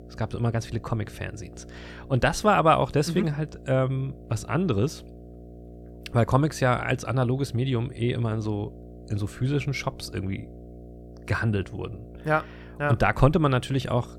Gab es gab immer ganz viele Comic-Fansins. Und das war aber auch deswegen mhm. halt ähm, was anderes, weil Comics ja als analoges Medium eh immer in so, in so physischen Shops irgendwie gehandelt wurden. Ja, ja. Und da konnte man natürlich auch